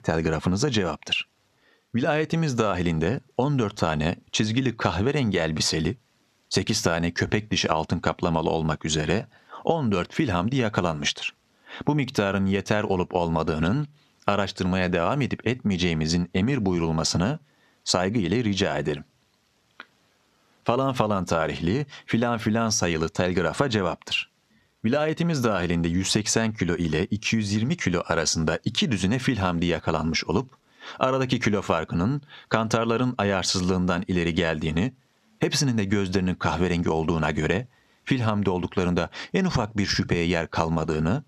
telgrafınıza cevaptır. Vilayetimiz dahilinde 14 tane çizgili kahverengi elbiseli, 8 tane köpek dişi altın kaplamalı olmak üzere 14 filhamdi yakalanmıştır. Bu miktarın yeter olup olmadığının araştırmaya devam edip etmeyeceğimizin emir buyurulmasını saygı ile rica ederim. Falan falan tarihli, filan filan sayılı telgrafa cevaptır. Vilayetimiz dahilinde 180 kilo ile 220 kilo arasında iki düzine filhamdi yakalanmış olup, aradaki kilo farkının kantarların ayarsızlığından ileri geldiğini, hepsinin de gözlerinin kahverengi olduğuna göre, filhamdi olduklarında en ufak bir şüpheye yer kalmadığını,